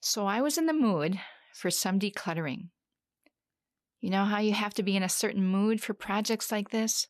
So I was in the mood for some decluttering. You know how you have to be in a certain mood for projects like this?